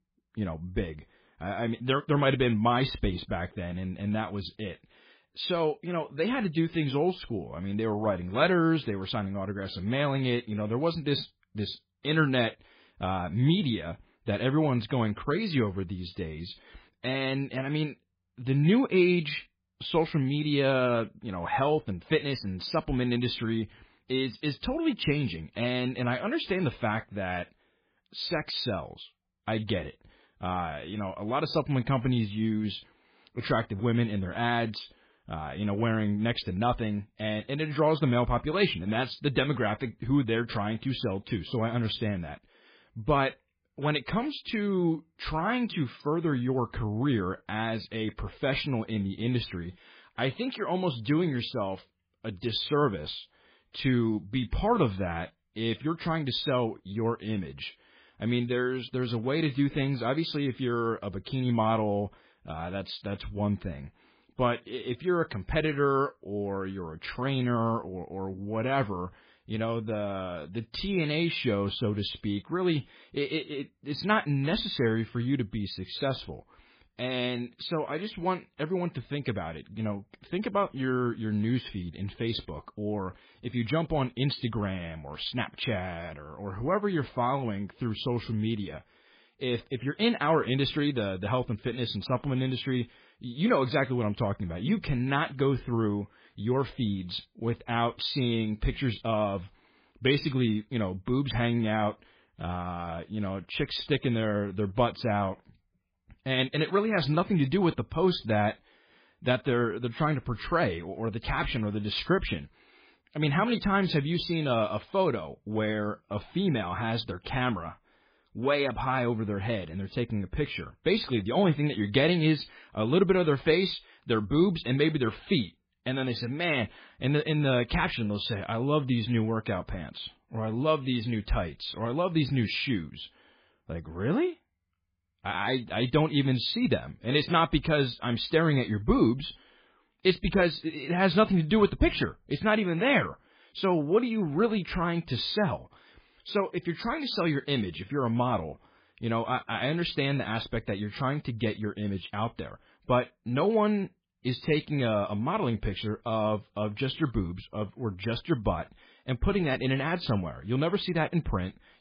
you know big. I mean, there there might have been myspace back then and and that was it. So you know, they had to do things old school. I mean, they were writing letters, they were signing autographs and mailing it. you know, there wasn't this this internet uh, media that everyone's going crazy over these days and and I mean, the new age, Social media, you know, health and fitness and supplement industry is is totally changing, and and I understand the fact that sex sells. I get it. Uh, you know, a lot of supplement companies use attractive women in their ads. Uh, you know, wearing next to nothing, and and it draws the male population, and that's the demographic who they're trying to sell to. So I understand that, but when it comes to trying to further your career as a professional in the industry i think you're almost doing yourself a disservice to be part of that if you're trying to sell your image i mean there's there's a way to do things obviously if you're a bikini model uh, that's that's one thing but if you're a competitor or you're a trainer or or whatever you know, the the TNA show, so to speak, really, it, it, it's not necessary for you to be successful. And so I just want everyone to think about it. You know, think about your, your news feed in Facebook or if you jump on Instagram or Snapchat or, or whoever you're following through social media. If, if you're in our industry the, the health and fitness and supplement industry you know exactly what i'm talking about you cannot go through your feeds without seeing pictures of basically you know boobs hanging out uh, you know chicks sticking their, their butts out and, and it really has nothing to do with the post that, that they're, they're trying to portray or the caption or the description i mean how many times have you seen a, a photo where a female has their camera way up high over their head, and they're taking a picture. Basically, the only thing that you're getting is a little bit of their face, their boobs, and maybe their feet. And then they say, man, in the in the caption they'll say, I love these new workout pants, or I love these new tights, or I love these new shoes. Like, really? I, I don't even see them. And it's not because I'm staring at your boobs. It's because it has nothing to do with the picture. It's not even there. So what are you really trying to sell? So, if you're trying to sell your image, if you're a model, you know I, I understand the aspect that you're trying to get your image out there. But no one is taking a, a modeling picture of of just your boobs, of or just your butt, and putting that in an ad somewhere. You'll never see that in print.